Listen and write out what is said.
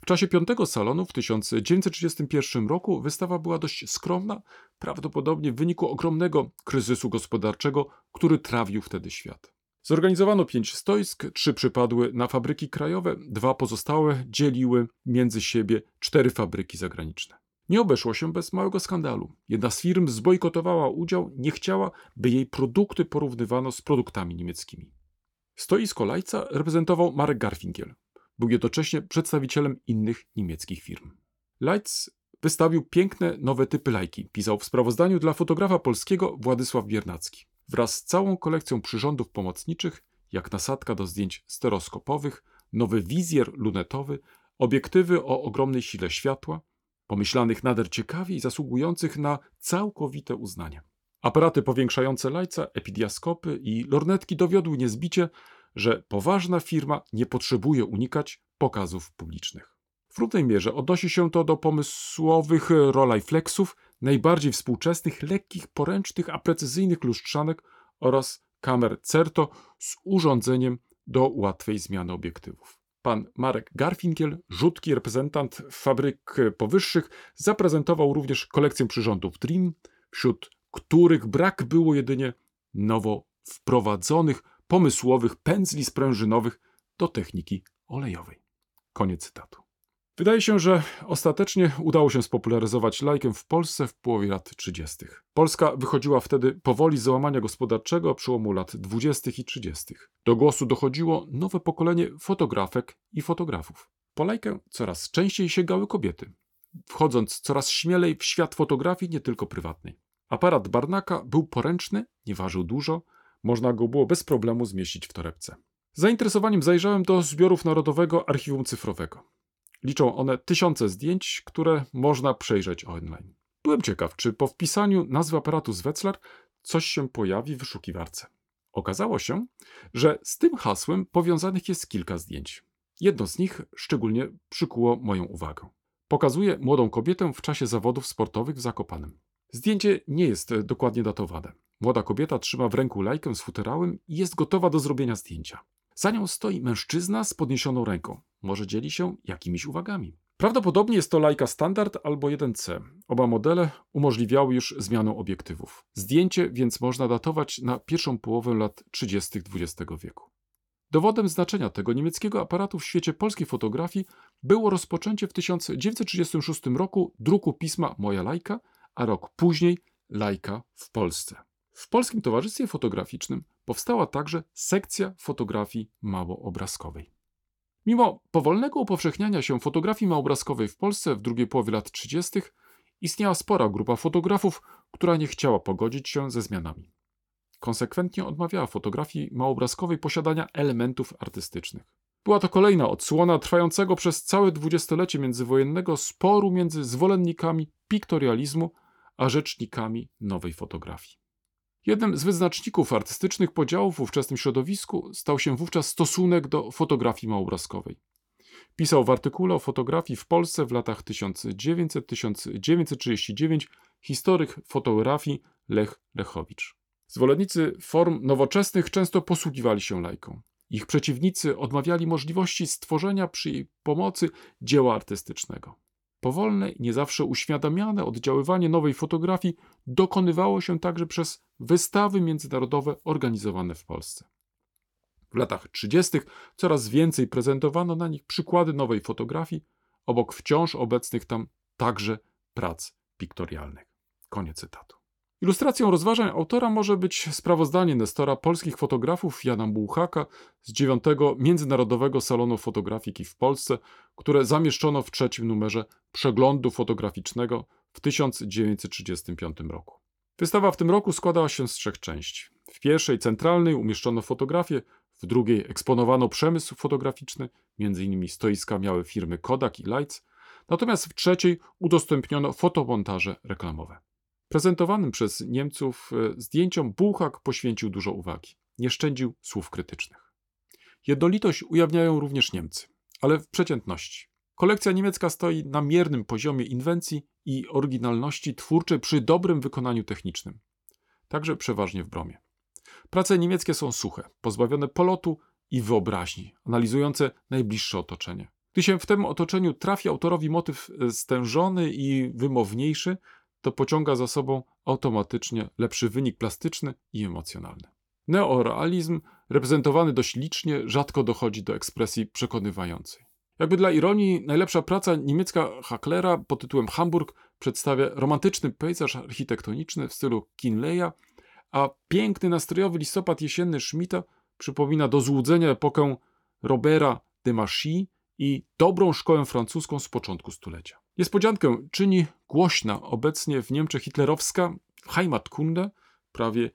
W czasie piątego salonu w 1931 roku wystawa była dość skromna, prawdopodobnie w wyniku ogromnego kryzysu gospodarczego, który trawił wtedy świat. Zorganizowano pięć stoisk, trzy przypadły na fabryki krajowe, dwa pozostałe dzieliły między siebie cztery fabryki zagraniczne. Nie obeszło się bez małego skandalu. Jedna z firm zbojkotowała udział, nie chciała, by jej produkty porównywano z produktami niemieckimi. Stoisko Lajca reprezentował Marek Garfinkiel. Był jednocześnie przedstawicielem innych niemieckich firm. Leitz wystawił piękne nowe typy lajki. Pisał w sprawozdaniu dla fotografa polskiego Władysław Biernacki. Wraz z całą kolekcją przyrządów pomocniczych, jak nasadka do zdjęć stereoskopowych, nowy wizjer lunetowy, obiektywy o ogromnej sile światła, pomyślanych nader ciekawie i zasługujących na całkowite uznania. Aparaty powiększające lajca, epidiaskopy i lornetki dowiodły niezbicie że poważna firma nie potrzebuje unikać pokazów publicznych. W trudnej mierze odnosi się to do pomysłowych Flexów, najbardziej współczesnych, lekkich, poręcznych, a precyzyjnych lustrzanek oraz kamer CERTO z urządzeniem do łatwej zmiany obiektywów. Pan Marek Garfinkiel, rzutki reprezentant fabryk powyższych, zaprezentował również kolekcję przyrządów DREAM, wśród których brak było jedynie nowo wprowadzonych, Pomysłowych pędzli sprężynowych do techniki olejowej. Koniec cytatu. Wydaje się, że ostatecznie udało się spopularyzować lajkę w Polsce w połowie lat 30. Polska wychodziła wtedy powoli z załamania gospodarczego przyłomu lat 20. i 30. Do głosu dochodziło nowe pokolenie fotografek i fotografów. Po lajkę coraz częściej sięgały kobiety, wchodząc coraz śmielej w świat fotografii, nie tylko prywatnej. Aparat Barnaka był poręczny, nie ważył dużo. Można go było bez problemu zmieścić w torebce. Z zainteresowaniem zajrzałem do zbiorów Narodowego Archiwum Cyfrowego. Liczą one tysiące zdjęć, które można przejrzeć online. Byłem ciekaw, czy po wpisaniu nazwy aparatu z Wetzlar coś się pojawi w wyszukiwarce. Okazało się, że z tym hasłem powiązanych jest kilka zdjęć. Jedno z nich szczególnie przykuło moją uwagę: pokazuje młodą kobietę w czasie zawodów sportowych w Zakopanym. Zdjęcie nie jest dokładnie datowane. Młoda kobieta trzyma w ręku lajkę z futerałem i jest gotowa do zrobienia zdjęcia. Za nią stoi mężczyzna z podniesioną ręką. Może dzieli się jakimiś uwagami. Prawdopodobnie jest to lajka Standard albo 1C. Oba modele umożliwiały już zmianę obiektywów. Zdjęcie więc można datować na pierwszą połowę lat 30. XX wieku. Dowodem znaczenia tego niemieckiego aparatu w świecie polskiej fotografii było rozpoczęcie w 1936 roku druku pisma Moja lajka, a rok później Lajka w Polsce. W Polskim Towarzystwie Fotograficznym powstała także sekcja fotografii małoobrazkowej. Mimo powolnego upowszechniania się fotografii małoobrazkowej w Polsce w drugiej połowie lat 30. istniała spora grupa fotografów, która nie chciała pogodzić się ze zmianami. Konsekwentnie odmawiała fotografii małoobrazkowej posiadania elementów artystycznych. Była to kolejna odsłona trwającego przez całe dwudziestolecie międzywojennego sporu między zwolennikami piktorializmu a rzecznikami nowej fotografii. Jednym z wyznaczników artystycznych podziałów w ówczesnym środowisku stał się wówczas stosunek do fotografii małobrazkowej. Pisał w artykule o fotografii w Polsce w latach 1900 1939 historyk fotografii Lech Lechowicz. Zwolennicy form nowoczesnych często posługiwali się lajką. Ich przeciwnicy odmawiali możliwości stworzenia przy pomocy dzieła artystycznego. Powolne i nie zawsze uświadamiane oddziaływanie nowej fotografii dokonywało się także przez wystawy międzynarodowe organizowane w Polsce. W latach 30. coraz więcej prezentowano na nich przykłady nowej fotografii, obok wciąż obecnych tam także prac piktorialnych. Koniec cytatu. Ilustracją rozważań autora może być sprawozdanie Nestora polskich fotografów Jana Bułhaka z 9 Międzynarodowego Salonu Fotografiki w Polsce, które zamieszczono w trzecim numerze przeglądu fotograficznego w 1935 roku. Wystawa w tym roku składała się z trzech części. W pierwszej centralnej umieszczono fotografie, w drugiej eksponowano przemysł fotograficzny, między innymi stoiska miały firmy Kodak i Lights, natomiast w trzeciej udostępniono fotomontaże reklamowe. Prezentowanym przez Niemców zdjęciom Buchak poświęcił dużo uwagi, nie szczędził słów krytycznych. Jednolitość ujawniają również Niemcy, ale w przeciętności. Kolekcja niemiecka stoi na miernym poziomie inwencji. I oryginalności twórczej przy dobrym wykonaniu technicznym także przeważnie w bromie. Prace niemieckie są suche, pozbawione polotu i wyobraźni analizujące najbliższe otoczenie. Gdy się w tym otoczeniu trafi autorowi motyw stężony i wymowniejszy, to pociąga za sobą automatycznie lepszy wynik plastyczny i emocjonalny. Neorealizm, reprezentowany dość licznie, rzadko dochodzi do ekspresji przekonywającej. Jakby dla ironii, najlepsza praca niemiecka Hacklera pod tytułem Hamburg przedstawia romantyczny pejzaż architektoniczny w stylu Kinley'a, a piękny nastrojowy listopad jesienny Schmidta przypomina do złudzenia epokę Roberta de Machine i dobrą szkołę francuską z początku stulecia. Niespodziankę czyni głośna obecnie w Niemczech hitlerowska Heimatkunde, prawie